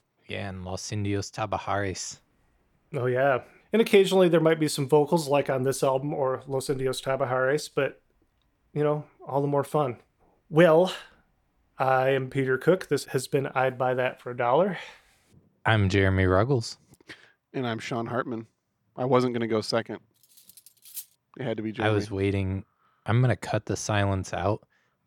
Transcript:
yeah and los indios tabajares oh yeah and occasionally there might be some vocals like on this album or los indios tabajares but you know all the more fun well I am Peter Cook. This has been I'd Buy That for a Dollar. I'm Jeremy Ruggles. And I'm Sean Hartman. I wasn't going to go second. It had to be Jeremy. I was waiting. I'm going to cut the silence out.